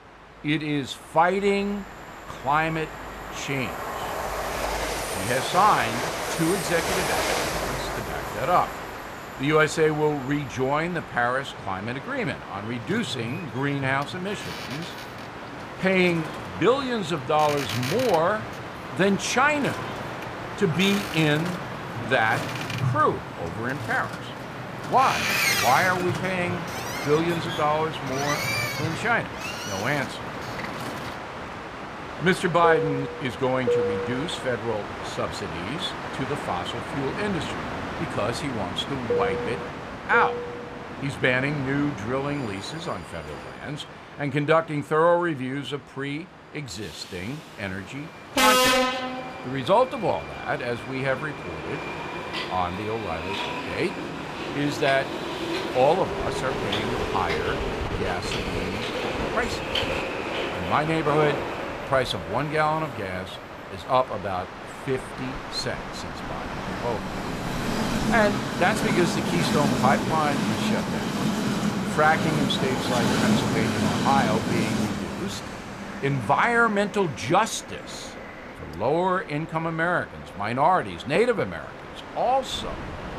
It is fighting climate change. He has signed two executive actions to back that up. The USA will rejoin the Paris Climate Agreement on reducing greenhouse emissions, paying billions of dollars more than China to be in that crew over in Paris. Why? Why are we paying billions of dollars more than China? No answer. Mr. Biden is going to reduce federal subsidies to the fossil fuel industry because he wants to wipe it out. He's banning new drilling leases on federal lands and conducting thorough reviews of pre existing energy contracts. The result of all that, as we have reported on the O'Reilly update, is that. All of us are paying higher gasoline prices. In my neighborhood, the price of one gallon of gas is up about 50 cents since Biden took over. And that's because the Keystone pipeline is shut down, fracking in states like Pennsylvania and Ohio being reduced, environmental justice for lower income Americans, minorities, Native Americans, also